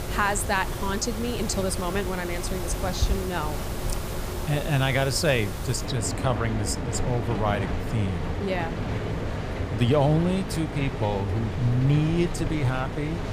has that haunted me until this moment when I'm answering this question? No and i got to say just just covering this this overriding theme yeah the only two people who need to be happy